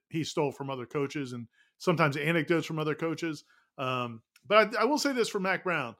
he stole from other coaches and sometimes anecdotes from other coaches. Um, but I, I will say this for Mac Brown,